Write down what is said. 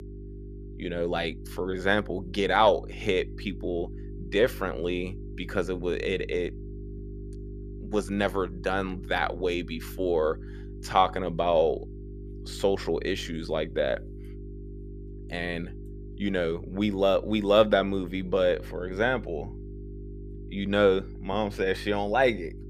you know like for example get out hit people differently because it was it it was never done that way before talking about social issues like that and you know we love we love that movie but for example you know mom says she don't like it